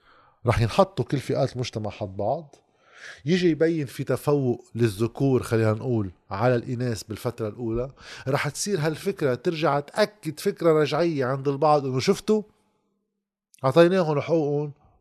رح ينحطوا كل فئات المجتمع حد بعض، يجي يبين في تفوق للذكور خلينا نقول على الإناث بالفترة الأولى، رح تصير هالفكرة ترجع تأكد فكرة رجعية عند البعض إنه شفتوا؟ عطيناهن حقوق